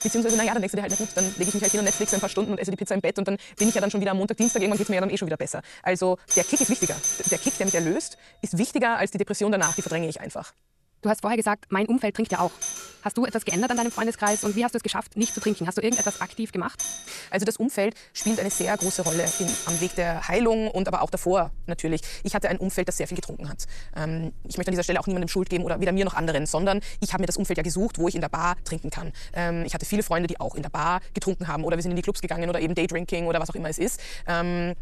Beziehungsweise, na ja, dann denkst du dir halt, na gut, dann lege ich mich halt hin und Netflix ein paar Stunden und esse die Pizza im Bett und dann bin ich ja dann schon wieder am Montag, Dienstag, irgendwann geht es mir ja dann eh schon wieder besser. Also der Kick ist wichtiger. Der Kick, der mich erlöst, ist wichtiger als die Depression danach, die verdränge ich einfach. Du hast vorher gesagt, mein Umfeld trinkt ja auch. Hast du etwas geändert an deinem Freundeskreis und wie hast du es geschafft, nicht zu trinken? Hast du irgendetwas aktiv gemacht? Also das Umfeld spielt eine sehr große Rolle in, am Weg der Heilung und aber auch davor natürlich. Ich hatte ein Umfeld, das sehr viel getrunken hat. Ähm ich möchte an dieser Stelle auch niemandem Schuld geben oder weder mir noch anderen, sondern ich habe mir das Umfeld ja gesucht, wo ich in der Bar trinken kann. Ähm, ich hatte viele Freunde, die auch in der Bar getrunken haben oder wir sind in die Clubs gegangen oder eben Daydrinking oder was auch immer es ist. Ähm,